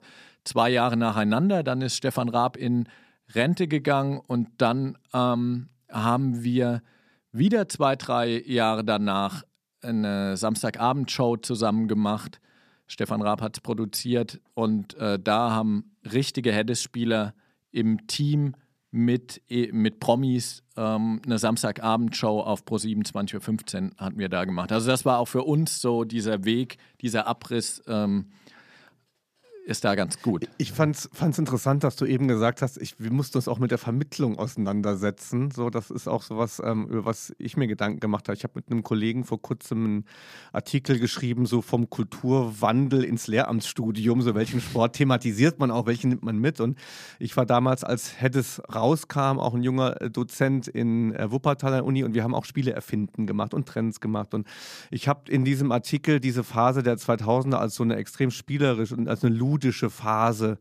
zwei Jahre nacheinander. Dann ist Stefan Raab in Rente gegangen und dann ähm, haben wir wieder zwei, drei Jahre danach eine Samstagabendshow zusammen gemacht. Stefan Raab hat produziert und äh, da haben richtige headless im Team mit, mit Promis ähm, eine Samstagabendshow auf Pro 20.15 Uhr, hatten wir da gemacht. Also das war auch für uns so dieser Weg, dieser Abriss, ähm, ist da ganz gut. Ich fand es interessant, dass du eben gesagt hast, ich, wir mussten uns auch mit der Vermittlung auseinandersetzen. So, das ist auch so etwas, ähm, über was ich mir Gedanken gemacht habe. Ich habe mit einem Kollegen vor kurzem einen Artikel geschrieben, so vom Kulturwandel ins Lehramtsstudium, so welchen Sport thematisiert man auch, welchen nimmt man mit. Und ich war damals, als es rauskam, auch ein junger Dozent in Wuppertaler Uni und wir haben auch Spiele erfinden gemacht und Trends gemacht. Und ich habe in diesem Artikel diese Phase der 2000er als so eine extrem spielerische und als eine lose. Phase